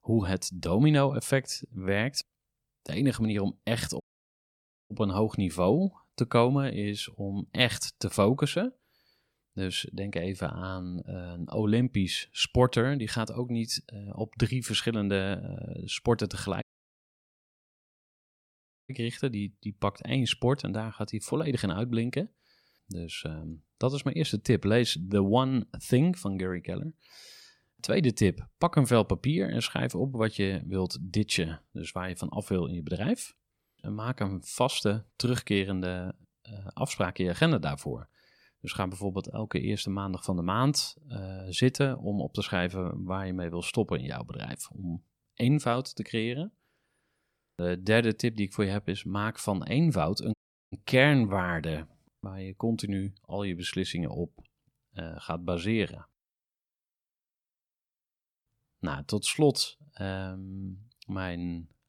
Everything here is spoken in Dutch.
hoe het domino-effect werkt. De enige manier om echt op een hoog niveau te komen is om echt te focussen. Dus denk even aan een Olympisch sporter. Die gaat ook niet op drie verschillende sporten tegelijk richten. Die, die pakt één sport en daar gaat hij volledig in uitblinken. Dus um, dat is mijn eerste tip. Lees The One Thing van Gary Keller. Tweede tip: pak een vel papier en schrijf op wat je wilt ditchen. Dus waar je van af wil in je bedrijf. En maak een vaste terugkerende uh, afspraak in je agenda daarvoor. Dus ga bijvoorbeeld elke eerste maandag van de maand uh, zitten om op te schrijven waar je mee wil stoppen in jouw bedrijf. Om eenvoud te creëren. De derde tip die ik voor je heb is: maak van eenvoud een kernwaarde. Waar je continu al je beslissingen op uh, gaat baseren. Nou, tot slot um, mijn